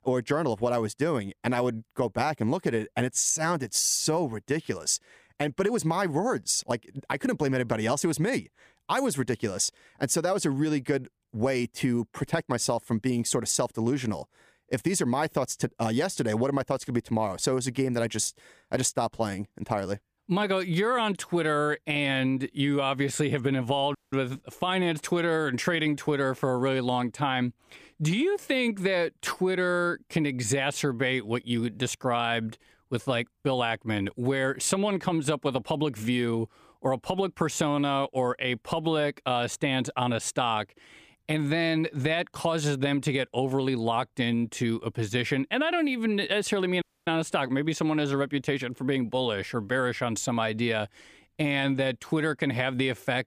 or a journal of what i was doing and i would go back and look at it and it sounded so ridiculous and but it was my words like i couldn't blame anybody else it was me i was ridiculous and so that was a really good way to protect myself from being sort of self-delusional if these are my thoughts to uh, yesterday what are my thoughts going to be tomorrow so it was a game that i just i just stopped playing entirely Michael, you're on Twitter and you obviously have been involved with finance Twitter and trading Twitter for a really long time. Do you think that Twitter can exacerbate what you described with like Bill Ackman, where someone comes up with a public view or a public persona or a public uh, stance on a stock? And then that causes them to get overly locked into a position. And I don't even necessarily mean on a stock. Maybe someone has a reputation for being bullish or bearish on some idea, and that Twitter can have the